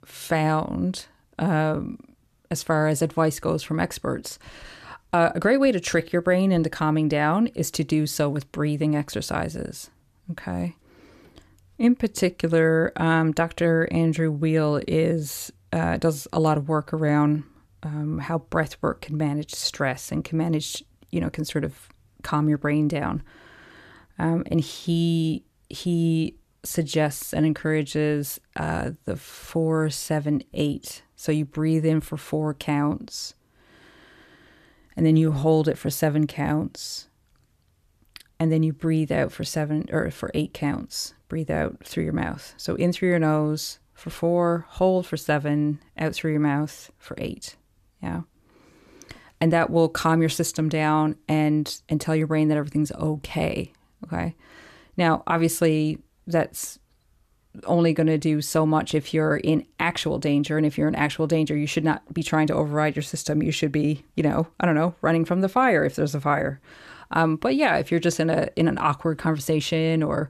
found um, as far as advice goes from experts. Uh, a great way to trick your brain into calming down is to do so with breathing exercises okay in particular um, dr andrew wheel is, uh, does a lot of work around um, how breath work can manage stress and can manage you know can sort of calm your brain down um, and he he suggests and encourages uh, the four seven eight so you breathe in for four counts and then you hold it for seven counts and then you breathe out for seven or for eight counts breathe out through your mouth so in through your nose for four hold for seven out through your mouth for eight yeah and that will calm your system down and and tell your brain that everything's okay okay now obviously that's only going to do so much if you're in actual danger and if you're in actual danger you should not be trying to override your system you should be you know I don't know running from the fire if there's a fire um, but yeah if you're just in a in an awkward conversation or